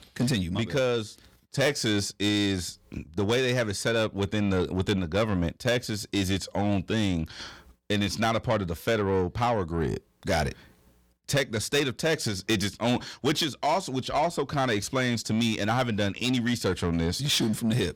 Continue because bad. Texas is the way they have it set up within the within the government. Texas is its own thing, and it's not a part of the federal power grid. Got it. Tech the state of Texas it just own which is also which also kinda explains to me, and I haven't done any research on this. You shooting from the hip.